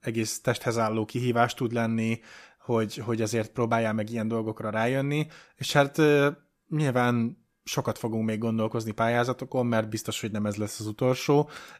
egész testhez álló kihívás tud lenni, hogy, hogy azért próbáljál meg ilyen dolgokra rájönni, és hát nyilván Sokat fogunk még gondolkozni pályázatokon, mert biztos, hogy nem ez lesz az utolsó,